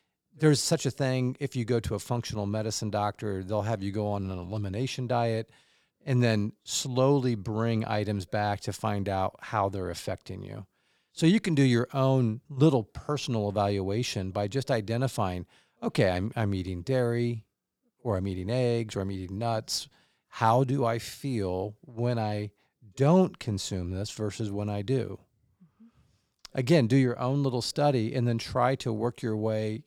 there's such a thing if you go to a functional medicine doctor, they'll have you go on an elimination diet and then slowly bring items back to find out how they're affecting you. so you can do your own little personal evaluation by just identifying, okay, I'm, I'm eating dairy or i'm eating eggs or i'm eating nuts. how do i feel when i don't consume this versus when i do? again, do your own little study and then try to work your way,